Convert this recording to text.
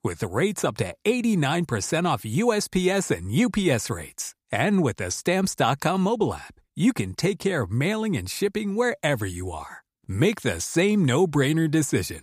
With rates up to 89% off USPS and UPS rates. And with the Stamps.com mobile app, you can take care of mailing and shipping wherever you are. Make the same no brainer